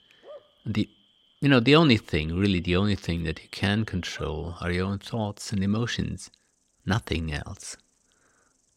And the, you know, the only thing, really, the only thing that you can control are your own thoughts and emotions. Nothing else